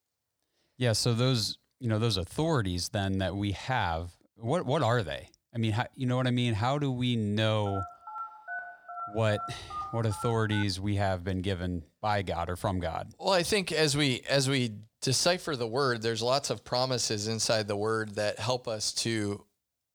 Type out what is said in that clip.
yeah so those you know those authorities then that we have what what are they i mean how, you know what i mean how do we know what what authorities we have been given by god or from god well i think as we as we decipher the word there's lots of promises inside the word that help us to